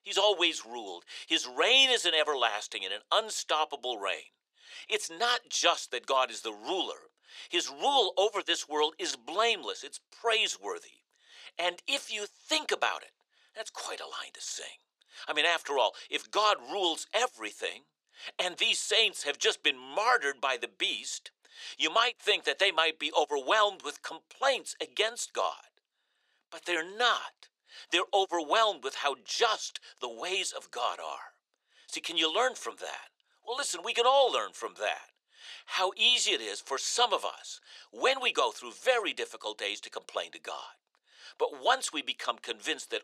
He's always ruled, His reign is an everlasting and an unstoppable reign. It's not just that God is the ruler. His rule over this world is blameless. It's praiseworthy. And if you think about it, that's quite a line to sing. I mean, after all, if God rules everything, and these saints have just been martyred by the beast, you might think that they might be overwhelmed with complaints against God. But they're not. They're overwhelmed with how just the ways of God are. See, can you learn from that? Well, listen, we can all learn from that. How easy it is for some of us when we go through very difficult days to complain to God. But once we become convinced that